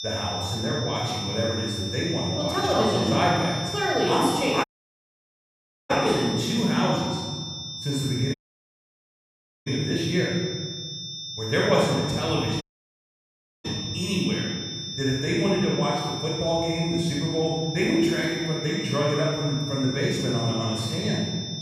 the house, and they're watching whatever it is that they want to well, watch television, on those iPads. Clearly, I'm, it's changed. I've been in two houses since the beginning of this year where there wasn't a television anywhere. That if they wanted to watch the football game, the Super Bowl, they would drag it. They drug it up from the from the basement on a, on a stand.